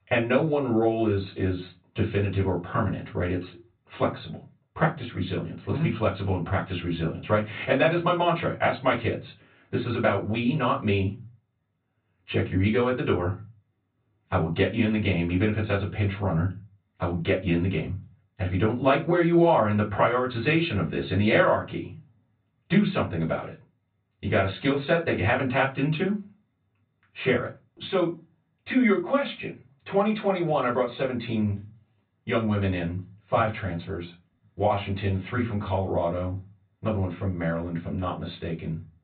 And no one role is is definitive or permanent, right? It's flexible. Practice resilience. Let's mm-hmm. be flexible and practice resilience, right? And that is my mantra. Ask my kids, this is about we not me. Check your ego at the door. I will get you in the game even if it's as a pinch runner. I will get you in the game. And if you don't like where you are in the prioritization of this, in the hierarchy, do something about it. You got a skill set that you haven't tapped into? Share it. So, to your question, 2021, I brought 17 young women in, five transfers, Washington, three from Colorado, another one from Maryland, if I'm not mistaken,